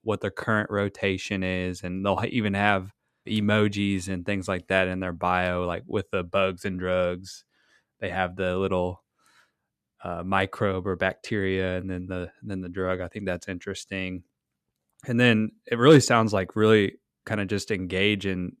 what their current rotation is, and they'll even have emojis and things like that in their bio, like with the bugs and drugs they have the little uh microbe or bacteria and then the and then the drug i think that's interesting and then it really sounds like really kind of just engage in